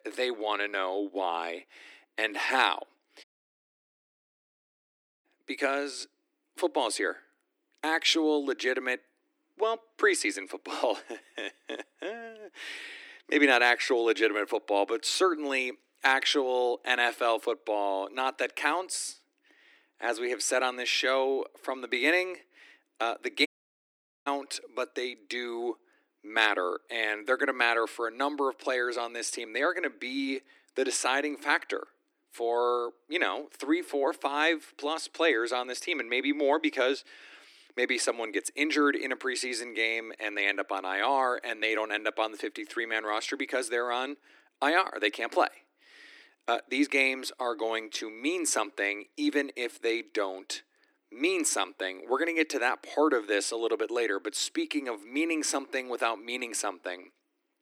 They want to know why and how. because football's here. Actual, legitimate, well, preseason football. Maybe not actual legitimate football, but certainly actual NFL football. Not that counts. As we have said on this show from the beginning, uh, the games count, but they do matter. And they're going to matter for a number of players on this team. They are going to be the deciding factor for, you know, three, four, five plus players on this team, and maybe more because. Maybe someone gets injured in a preseason game and they end up on IR and they don't end up on the 53 man roster because they're on IR. They can't play. Uh, these games are going to mean something even if they don't mean something. We're going to get to that part of this a little bit later. But speaking of meaning something without meaning something,